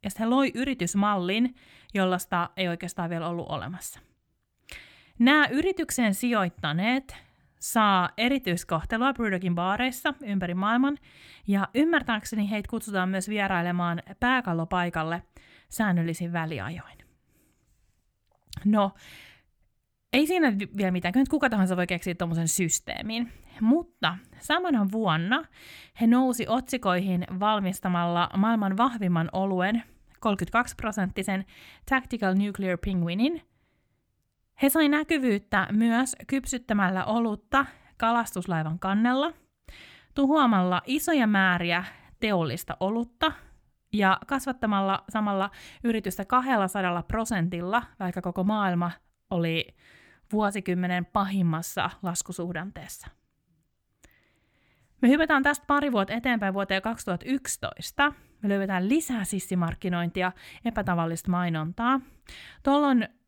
ja sitten he loi yritysmallin, jollaista ei oikeastaan vielä ollut olemassa. Nämä yritykseen sijoittaneet saa erityiskohtelua Brudokin baareissa ympäri maailman, ja ymmärtääkseni heitä kutsutaan myös vierailemaan pääkallopaikalle, säännöllisin väliajoin. No, ei siinä vielä mitään, kuka tahansa voi keksiä tuommoisen systeemin. Mutta samana vuonna he nousi otsikoihin valmistamalla maailman vahvimman oluen, 32 prosenttisen Tactical Nuclear Penguinin. He sai näkyvyyttä myös kypsyttämällä olutta kalastuslaivan kannella, tuhoamalla isoja määriä teollista olutta, ja kasvattamalla samalla yritystä 200 prosentilla, vaikka koko maailma oli vuosikymmenen pahimmassa laskusuhdanteessa. Me hypätään tästä pari vuotta eteenpäin vuoteen 2011. Me löydetään lisää sissimarkkinointia, epätavallista mainontaa. Tuolloin